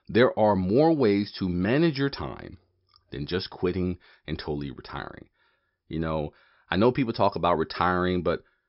There are more ways to manage your time than just quitting and totally retiring. You know, I know people talk about retiring, but